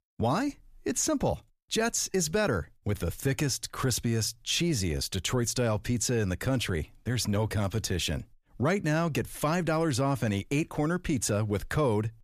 why it's simple jets is better with the thickest crispiest cheesiest detroit style pizza in the country there's no competition right now get $5 off any 8 corner pizza with